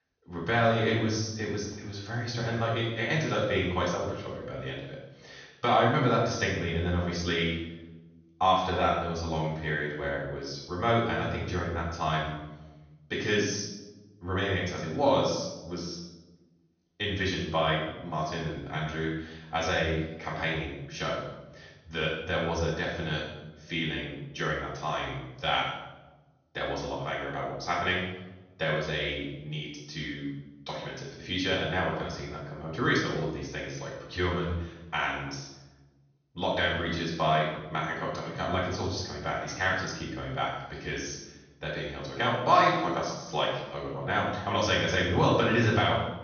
rebellion it was it was it was very strange and like it, it ended up being quite celebratory by the end of it but i remember that distinctly and then obviously after that, there was a long period where it was remote, and I think during that time, because Romaniacs as it was was envisioned by Martin and Andrew as a campaigning show, that there was a definite feeling during that time that there was a lot of anger about what was happening. There was a need to document it for the future, and now we're kind of seeing that come home to roost. That all of these things like procurement and Lockdown breaches by Matt Hancock, Dominic Carter, like it's all just coming back. These characters keep coming back because they're being held to account by podcasts like Oh God, What Now? I'm not saying they're saving the world, but it is about